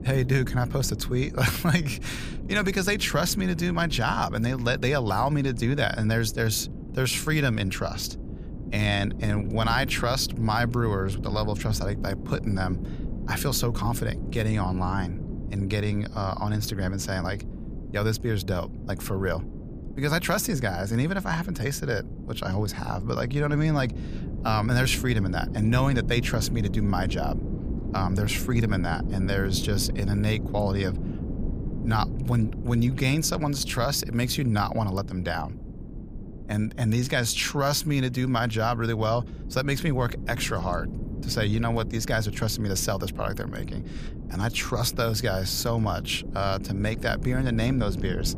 "Hey, dude, can I post a tweet?" like, you know, because they trust me to do my job, and they let they allow me to do that. And there's there's there's freedom in trust. And and when I trust my brewers with the level of trust that I, I put in them i feel so confident getting online and getting uh, on instagram and saying like yo this beer's dope like for real because i trust these guys and even if i haven't tasted it which i always have but like you know what i mean like um, and there's freedom in that and knowing that they trust me to do my job um, there's freedom in that and there's just an innate quality of not when, when you gain someone's trust it makes you not want to let them down and and these guys trust me to do my job really well so that makes me work extra hard to say you know what these guys are trusting me to sell this product they're making and I trust those guys so much uh, to make that beer and to name those beers